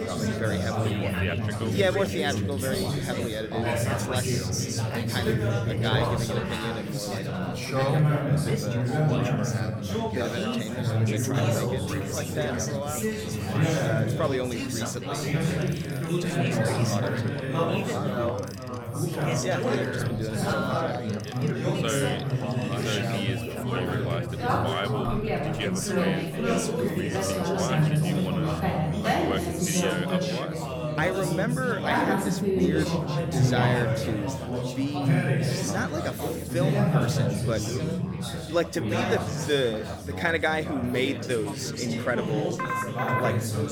or it's like very heavily more theatrical yeah more theatrical very heavily edited it's it's less kind of a guy giving an opinion and more like kind of like a, a bit of a, a proper bit of entertainment, or at least I tried to make it like that for a while. Mm, sure. uh, it's probably only recently, uh, just recently caught up to what I wanted to do. But yeah, and I've just been doing it for a long time. Yeah. So in those years before you realized it was viable, what, did you have a plan for your career, for your life? Did you want to like work in video otherwise? I remember I had this weird desire to be... Not like a film person, but like to be the the the kind of guy who made those incredible like